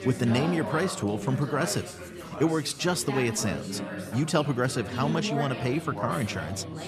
with the Name Your Price tool from Progressive. It works just the way it sounds. You tell Progressive how much you want to pay for car insurance,